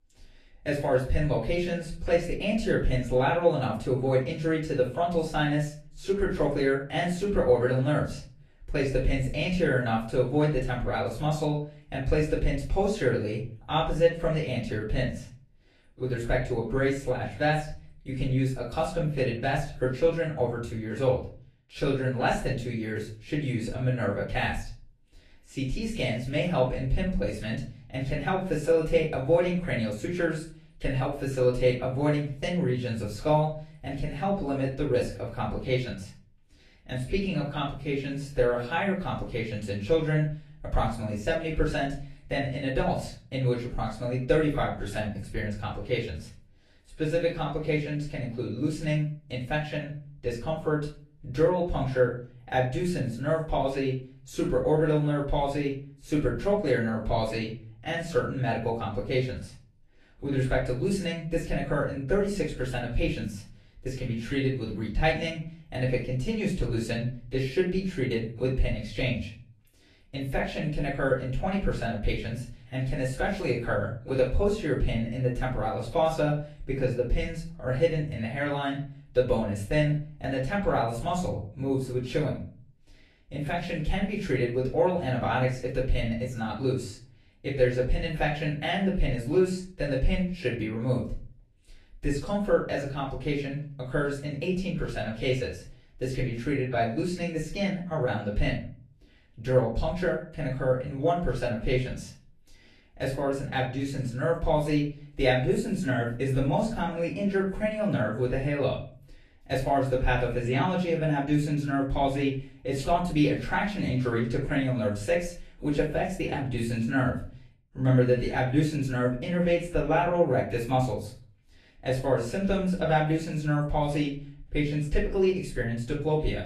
as far as pin locations place the anterior pins lateral enough to avoid injury to the frontal sinus supratrochlear and supraorbital nerves place the pins anterior enough to avoid the temporalis muscle and place the pins posteriorly opposite from the anterior pins. With respect to a brace slash vest, you can use a custom fitted vest for children over two years old. Children less than two years should use a Minerva cast. CT scans may help in pin placement and can help facilitate avoiding cranial sutures, can help facilitate avoiding thin regions of skull, and can help limit the risk of complications. And speaking of complications, there are higher complications in children, approximately 70%, than in adults, in which approximately 35% experience complications. Specific complications can include loosening, infection, discomfort, dural puncture, abducens nerve palsy, supraorbital nerve palsy, supra nerve palsy, and certain medical complications. With respect to loosening, this can occur in 36% of patients. This can be treated with retightening, and if it continues to loosen, this should be treated with pin exchange. Infection can occur in 20% of patients and can especially occur with a posterior pin in the temporalis fossa because the pins are hidden in the hairline, the bone is thin, and the temporalis muscle moves with chewing. Infection can be treated with oral antibiotics if the pin is not loose. If there's a pin infection and the pin is loose, then the pin should be removed. Discomfort as a complication occurs in 18% of cases. This can be treated by loosening the skin around the pin. Dural puncture can occur in 1% of patients. As far as an abducens nerve palsy, the abducens nerve is the most commonly injured cranial nerve with a halo. As far as the pathophysiology of an abducens nerve palsy, it's thought to be a traction injury to cranial nerve 6 which affects the abducens nerve. Remember that the abducens nerve innervates the lateral rectus muscles. As far as symptoms of abducens nerve palsy, patients typically experience diplopia